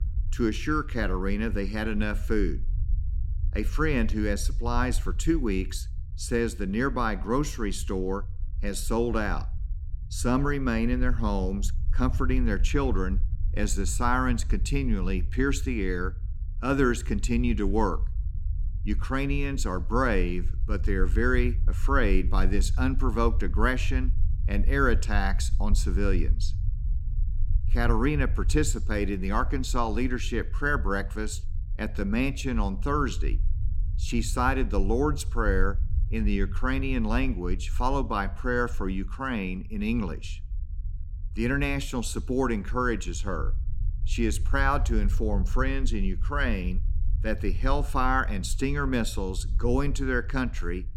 to assure katerina they had enough food a friend who has supplies for 2 weeks Says the nearby grocery store has sold out. Some remain in their homes, comforting their children as the sirens continually pierce the air. Others continue to work. Ukrainians are brave, but they are very afraid by this unprovoked aggression and air attacks on civilians. Katerina participated in the Arkansas Leadership Prayer Breakfast at the mansion on Thursday. She cited the Lord's Prayer. In the Ukrainian language, followed by prayer for Ukraine in English. The international support encourages her. She is proud to inform friends in Ukraine that the Hellfire and Stinger missiles going to their country